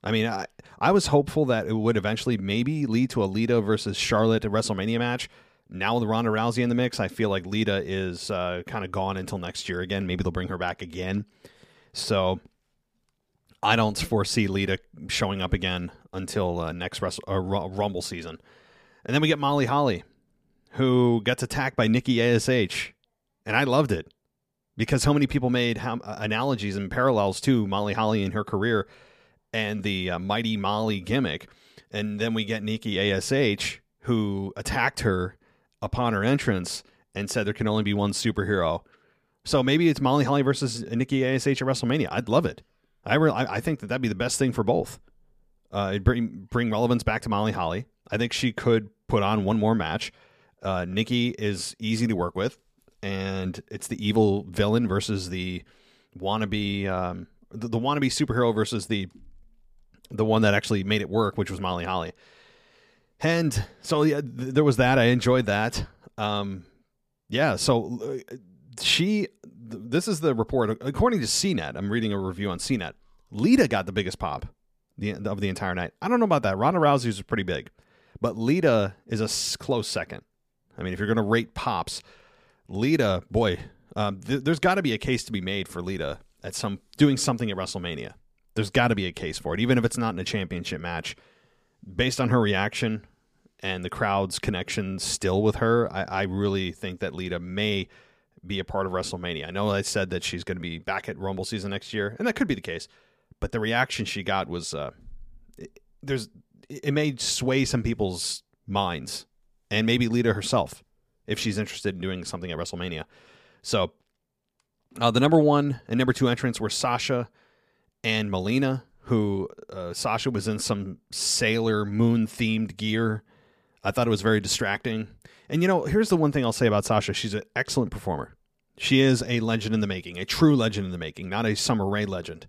I mean, I, I was hopeful that it would eventually maybe lead to a Lita versus Charlotte WrestleMania match. Now with Ronda Rousey in the mix, I feel like Lita is uh, kind of gone until next year again. Maybe they'll bring her back again. So I don't foresee Lita showing up again until uh, next rest, uh, Rumble season. And then we get Molly Holly, who gets attacked by Nikki Ash, and I loved it because how many people made analogies and parallels to Molly Holly in her career. And the uh, mighty Molly gimmick, and then we get Nikki Ash, who attacked her upon her entrance and said there can only be one superhero. So maybe it's Molly Holly versus Nikki Ash at WrestleMania. I'd love it. I really, I think that that'd be the best thing for both. Uh, it bring bring relevance back to Molly Holly. I think she could put on one more match. Uh, Nikki is easy to work with, and it's the evil villain versus the wannabe, um, the, the wannabe superhero versus the. The one that actually made it work, which was Molly Holly, and so yeah, th- there was that. I enjoyed that. Um, yeah, so uh, she. Th- this is the report according to CNET. I'm reading a review on CNET. Lita got the biggest pop the, of the entire night. I don't know about that. Ronda Rousey was pretty big, but Lita is a close second. I mean, if you're going to rate pops, Lita, boy, um, th- there's got to be a case to be made for Lita at some doing something at WrestleMania. There's got to be a case for it, even if it's not in a championship match. Based on her reaction and the crowd's connection still with her, I, I really think that Lita may be a part of WrestleMania. I know I said that she's going to be back at Rumble season next year, and that could be the case, but the reaction she got was uh, it, there's it may sway some people's minds and maybe Lita herself if she's interested in doing something at WrestleMania. So uh, the number one and number two entrants were Sasha. And Melina, who uh, Sasha was in some sailor moon themed gear. I thought it was very distracting. And you know, here's the one thing I'll say about Sasha she's an excellent performer. She is a legend in the making, a true legend in the making, not a summer ray legend.